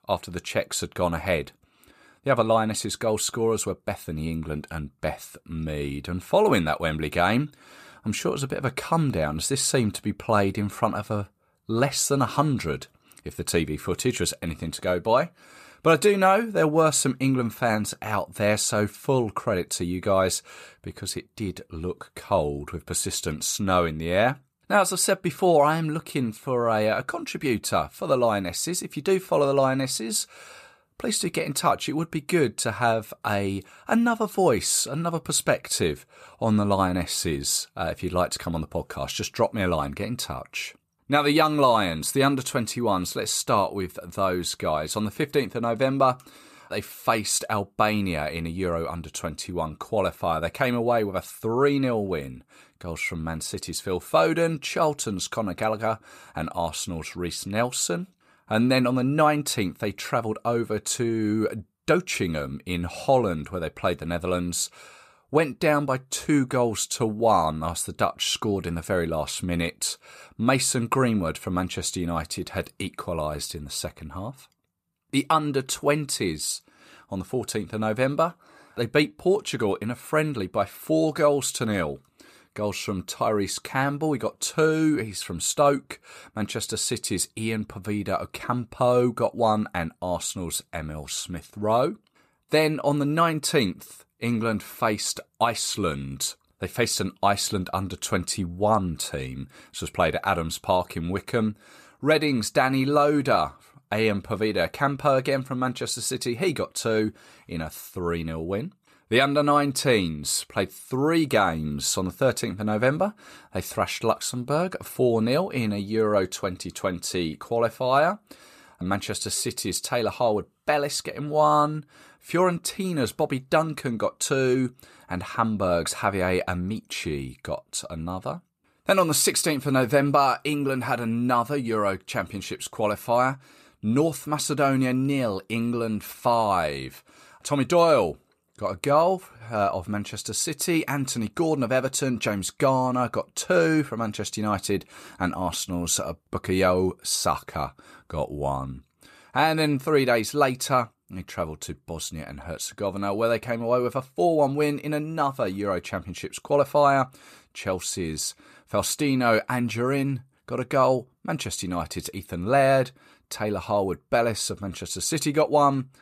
after the Czechs had gone ahead. The other Lionesses goal scorers were Bethany England and Beth Mead. And following that Wembley game, I'm sure it was a bit of a come down as this seemed to be played in front of a less than a hundred if the TV footage was anything to go by. But I do know there were some England fans out there, so full credit to you guys because it did look cold with persistent snow in the air. Now, as I have said before, I am looking for a, a contributor for the Lionesses. If you do follow the Lionesses, Please do get in touch. It would be good to have a another voice, another perspective on the Lionesses uh, if you'd like to come on the podcast. Just drop me a line, get in touch. Now the young lions, the under twenty ones, let's start with those guys. On the fifteenth of November, they faced Albania in a Euro under twenty one qualifier. They came away with a three 0 win. Goals from Man City's Phil Foden, Charlton's Conor Gallagher, and Arsenal's Rhys Nelson. And then on the nineteenth, they travelled over to Dochingham in Holland, where they played the Netherlands. Went down by two goals to one, as the Dutch scored in the very last minute. Mason Greenwood from Manchester United had equalised in the second half. The under twenties on the fourteenth of November, they beat Portugal in a friendly by four goals to nil goals from Tyrese Campbell. We got two. He's from Stoke. Manchester City's Ian Pavida Ocampo got one and Arsenal's Emil Smith Rowe. Then on the 19th, England faced Iceland. They faced an Iceland under 21 team. This was played at Adams Park in Wickham. Reading's Danny Loder, Ian Pavida Campo again from Manchester City. He got two in a 3-0 win. The under-19s played three games on the 13th of November. They thrashed Luxembourg 4-0 in a Euro 2020 qualifier. And Manchester City's Taylor Harwood-Bellis getting one. Fiorentina's Bobby Duncan got two. And Hamburg's Javier Amici got another. Then on the 16th of November, England had another Euro Championships qualifier. North Macedonia 0, England 5. Tommy Doyle... Got a goal uh, of Manchester City, Anthony Gordon of Everton, James Garner got two from Manchester United, and Arsenal's uh, Bukayo Saka got one. And then three days later, they travelled to Bosnia and Herzegovina, where they came away with a 4 1 win in another Euro Championships qualifier. Chelsea's Faustino Angerin got a goal, Manchester United's Ethan Laird. Taylor Harwood Bellis of Manchester City got one,